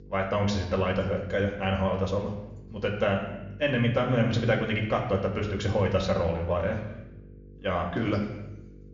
vai että onko se sitten laita hyökkääjä NHL-tasolla. Mutta että ennemmin tai myöhemmin se pitää kuitenkin katsoa, että pystyykö se hoitaa se rooli vai ei. Ja Kyllä.